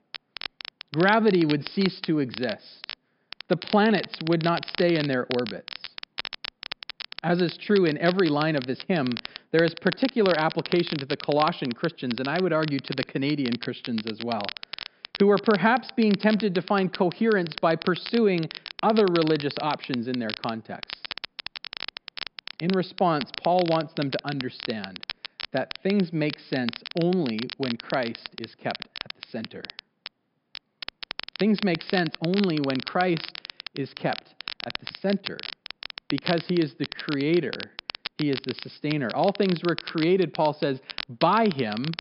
Gravity would cease to exist. The planets would not stay in their orbits. As is true in every line of this hymn, there is particular application to the Colossian Christians, and I would argue to the Canadian Christians as well, who are perhaps being tempted to find coherence by pursuing other religious options in their context. In response, Paul wants them to understand that things make sense only when Christ is kept at the center. Things make sense only when Christ is kept at the center. Because he is the creator, he is the sustainer. All things were created, Paul says, by him